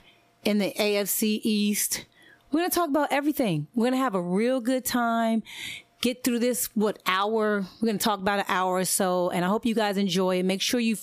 in the AFC East. We're going to talk about everything. We're going to have a real good time. Get through this, what hour? We're going to talk about an hour or so. And I hope you guys enjoy it. Make sure you